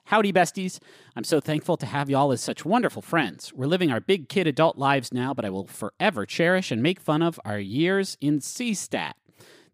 howdy besties i'm so thankful to have y'all as such wonderful friends we're living our big kid adult lives now but i will forever cherish and make fun of our years in c-stat